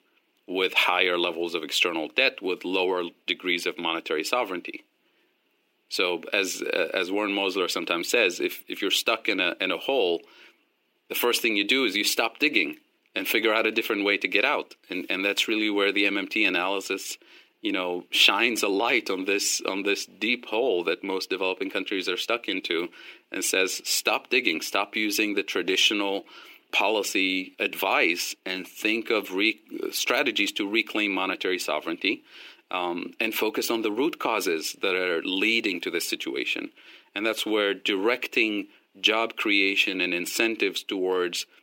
with higher levels of external debt, with lower degrees of monetary sovereignty. So, as uh, as Warren Mosler sometimes says, if, if you're stuck in a, in a hole, the first thing you do is you stop digging and figure out a different way to get out. And, and that's really where the MMT analysis you know, shines a light on this on this deep hole that most developing countries are stuck into, and says, "Stop digging. Stop using the traditional policy advice and think of re- strategies to reclaim monetary sovereignty." Um, and focus on the root causes that are leading to this situation. And that's where directing job creation and incentives towards